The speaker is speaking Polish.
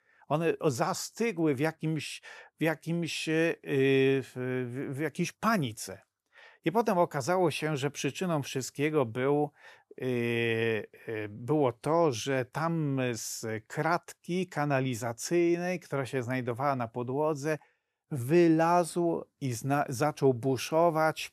One zastygły w, jakimś, w, jakimś, w, w, w, w jakiejś panice. I potem okazało się, że przyczyną wszystkiego był, yy, yy, było to, że tam z kratki kanalizacyjnej, która się znajdowała na podłodze, wylazł i zna- zaczął buszować